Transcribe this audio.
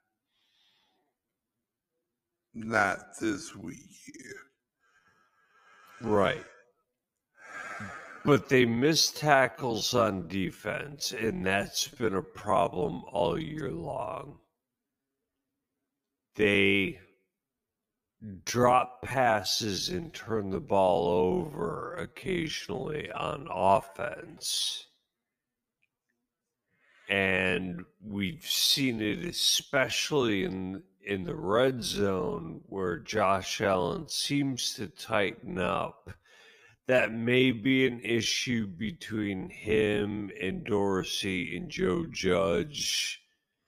not this week. Here. Right, but they miss tackles on defense, and that's been a problem all year long they drop passes and turn the ball over occasionally on offense and we've seen it especially in, in the red zone where josh allen seems to tighten up that may be an issue between him and dorsey and joe judge